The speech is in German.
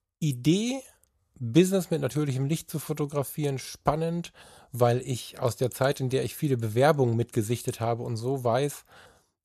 Idee, Business mit natürlichem Licht zu fotografieren, spannend, weil ich aus der Zeit, in der ich viele Bewerbungen mitgesichtet habe und so weiß,